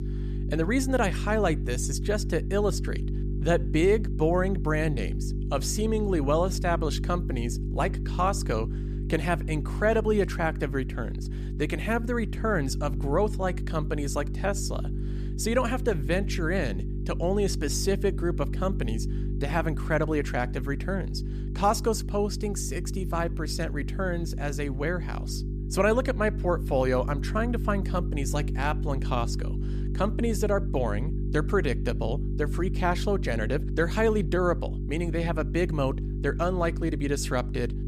And the reason that I highlight this is just to illustrate that big, boring brand names of seemingly well established companies like Costco. Can have incredibly attractive returns. They can have the returns of growth like companies like Tesla. So you don't have to venture in to only a specific group of companies to have incredibly attractive returns. Costco's posting 65% returns as a warehouse. So when I look at my portfolio, I'm trying to find companies like Apple and Costco, companies that are boring they're predictable, they're free cash flow generative, they're highly durable, meaning they have a big moat, they're unlikely to be disrupted,